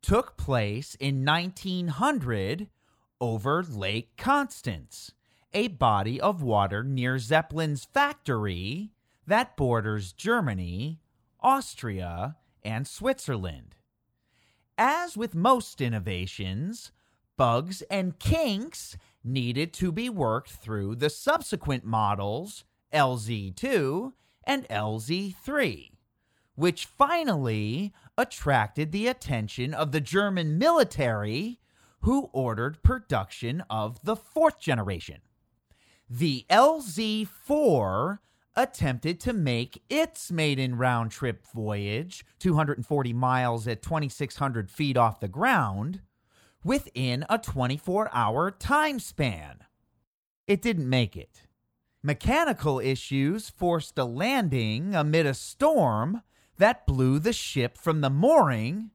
took place in 1900 over Lake Constance, a body of water near Zeppelin's factory that borders Germany, Austria, and Switzerland. As with most innovations, bugs and kinks needed to be worked through the subsequent models. LZ 2 and LZ 3, which finally attracted the attention of the German military, who ordered production of the fourth generation. The LZ 4 attempted to make its maiden round trip voyage, 240 miles at 2,600 feet off the ground, within a 24 hour time span. It didn't make it. Mechanical issues forced a landing amid a storm that blew the ship from the mooring,